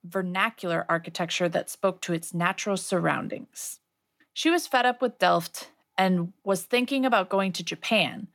vernacular architecture that spoke to its natural surroundings. She was fed up with Delft and was thinking about going to Japan,